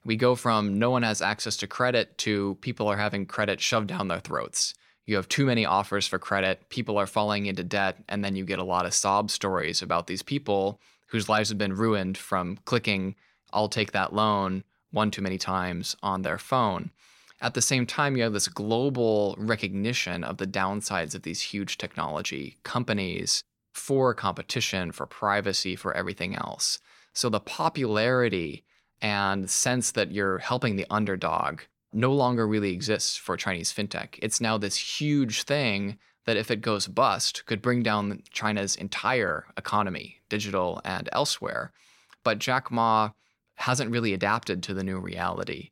We go from no one has access to credit to people are having credit shoved down their throats. You have too many offers for credit, people are falling into debt, and then you get a lot of sob stories about these people. Whose lives have been ruined from clicking, I'll take that loan, one too many times on their phone. At the same time, you have this global recognition of the downsides of these huge technology companies for competition, for privacy, for everything else. So the popularity and sense that you're helping the underdog no longer really exists for Chinese fintech. It's now this huge thing that if it goes bust could bring down china's entire economy digital and elsewhere but jack ma hasn't really adapted to the new reality